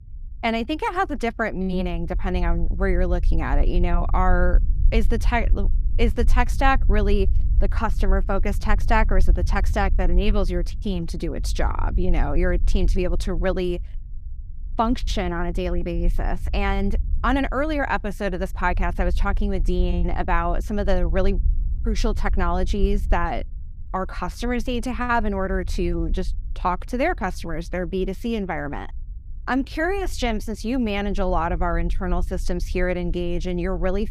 And I think it has a different meaning depending on where you're looking at it. You know, are is the tech is the tech stack really the customer focused tech stack, or is it the tech stack that enables your team to do its job, you know, your team to be able to really, Function on a daily basis. And on an earlier episode of this podcast, I was talking with Dean about some of the really crucial technologies that our customers need to have in order to just talk to their customers, their B2C environment. I'm curious, Jim, since you manage a lot of our internal systems here at Engage and you're really